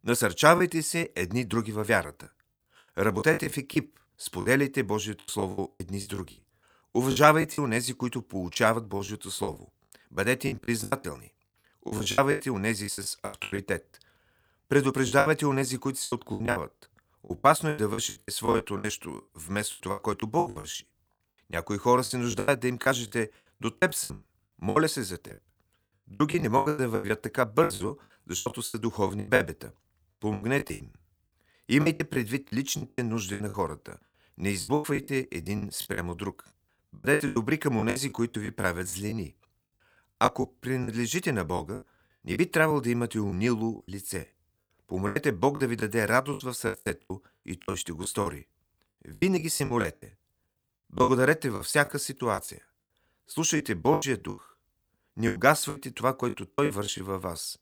Насърчавайте се едни други във вярата. Работете в екип, споделяйте Божието Слово едни с други. Уважавайте онези, които получават Божието Слово. Бъдете им признателни. Уважавайте онези с авторитет. Предупреждавате онези, които се отклоняват. Опасно е да вършите своето нещо вместо това, което Бог върши. Някои хора се нуждаят да им кажете «До теб съм, моля се за теб». Други не могат да вървят така бързо, защото са духовни бебета. Помогнете им. Имайте предвид личните нужди на хората. Не избухвайте един спрямо друг. Бъдете добри към онези, които ви правят злини. Ако принадлежите на Бога, не би трябвало да имате унило лице. Помолете Бог да ви даде радост в сърцето и Той ще го стори. Винаги се молете. Благодарете във всяка ситуация. Слушайте Божия дух. Не угасвайте това, което Той върши във вас.